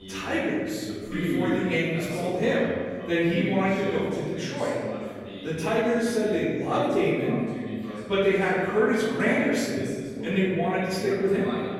Tigers before the Yankees called him, that he wanted to go to Detroit. The Tigers said they loved Damon. But they had Curtis Granderson and they wanted to stick with him.